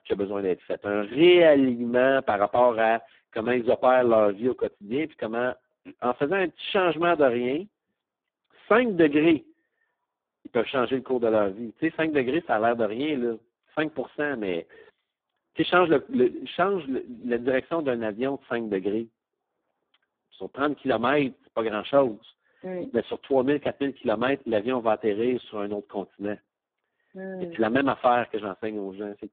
qui a besoin d'être fait, un réalignement par rapport à comment ils opèrent leur vie au quotidien, puis comment, en faisant un petit changement de rien, 5 degrés, ils peuvent changer le cours de leur vie. Tu sais, 5 degrés, ça a l'air de rien, là. 5 mais. Tu sais, change, le, le, change le, la direction d'un avion de 5 degrés. Sur 30 km, c'est pas grand-chose. Mm. Mais sur 3000, 4000 km, l'avion va atterrir sur un autre continent. Mm. Et c'est la même affaire que j'enseigne aux gens, c'est